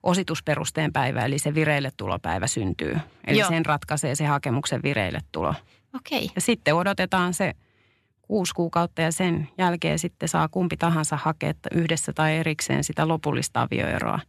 Ositusperusteen päivä, eli se vireille tulopäivä syntyy. Eli Joo. sen ratkaisee se hakemuksen vireille tulo. Okay. Ja sitten odotetaan se kuusi kuukautta ja sen jälkeen sitten saa kumpi tahansa hakea yhdessä tai erikseen sitä lopullista avioeroa.